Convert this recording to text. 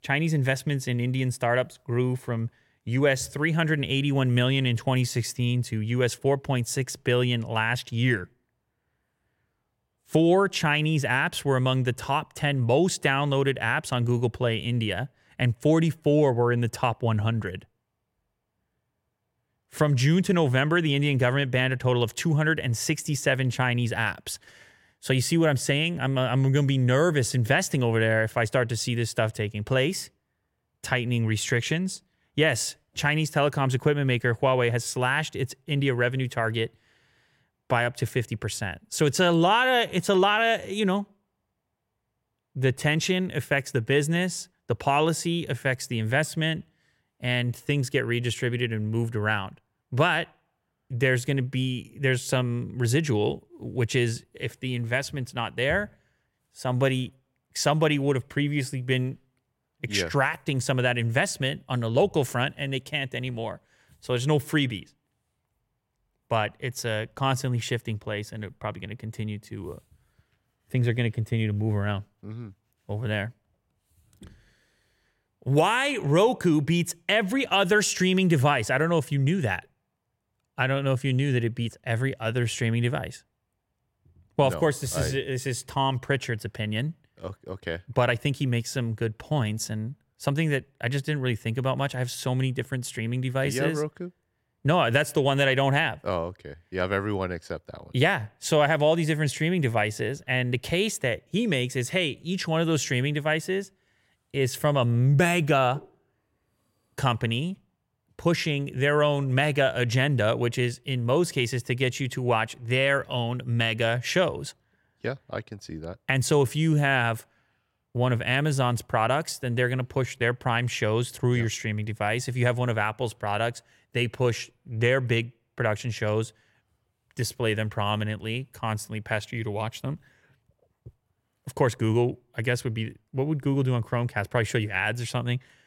chinese investments in indian startups grew from us 381 million in 2016 to us 4.6 billion last year four chinese apps were among the top 10 most downloaded apps on google play india and 44 were in the top 100 from june to november the indian government banned a total of 267 chinese apps so you see what i'm saying i'm, uh, I'm going to be nervous investing over there if i start to see this stuff taking place tightening restrictions yes chinese telecom's equipment maker huawei has slashed its india revenue target by up to 50% so it's a lot of it's a lot of you know the tension affects the business the policy affects the investment and things get redistributed and moved around but there's going to be there's some residual which is if the investment's not there somebody somebody would have previously been extracting yeah. some of that investment on the local front and they can't anymore so there's no freebies but it's a constantly shifting place and they probably going to continue to uh, things are going to continue to move around mm-hmm. over there why Roku beats every other streaming device? I don't know if you knew that. I don't know if you knew that it beats every other streaming device. Well, no, of course, this I, is this is Tom Pritchard's opinion. Okay. But I think he makes some good points, and something that I just didn't really think about much. I have so many different streaming devices. You have Roku. No, that's the one that I don't have. Oh, okay. You have everyone except that one. Yeah. So I have all these different streaming devices, and the case that he makes is, hey, each one of those streaming devices. Is from a mega company pushing their own mega agenda, which is in most cases to get you to watch their own mega shows. Yeah, I can see that. And so if you have one of Amazon's products, then they're going to push their prime shows through yeah. your streaming device. If you have one of Apple's products, they push their big production shows, display them prominently, constantly pester you to watch them. Of course, Google, I guess, would be what would Google do on Chromecast? Probably show you ads or something.